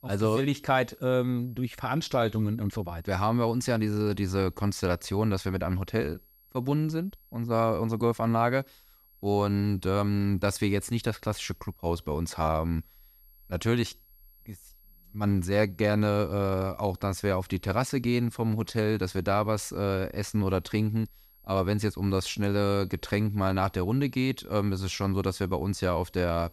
also. Auch die ähm, durch Veranstaltungen und so weiter. Wir haben bei uns ja diese, diese Konstellation, dass wir mit einem Hotel verbunden sind, unser, unsere Golfanlage und ähm, dass wir jetzt nicht das klassische Clubhaus bei uns haben natürlich ist man sehr gerne äh, auch dass wir auf die Terrasse gehen vom Hotel dass wir da was äh, essen oder trinken aber wenn es jetzt um das schnelle Getränk mal nach der Runde geht ähm, ist es schon so dass wir bei uns ja auf der